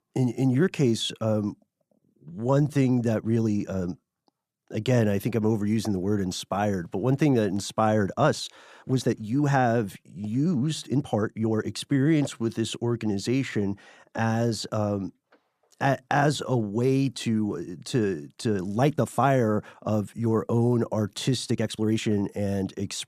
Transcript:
in, in your case, um, one thing that really, um, again, I think I'm overusing the word inspired, but one thing that inspired us was that you have used, in part, your experience with this organization as. Um, as a way to, to, to light the fire of your own artistic exploration and